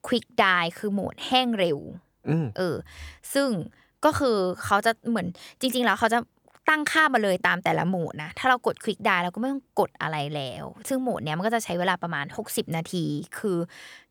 Quick d ดคือโหมดแห้งเร็วเออซึ่งก็คือเขาจะเหมือนจริงๆแล้วเขาจะตั้งค่ามาเลยตามแต่ละโหมดนะถ้าเรากดคลิกได้เราก็ไม่ต้องกดอะไรแล้วซึ่งโหมดเนี้ยมันก็จะใช้เวลาประมาณ60นาทีคื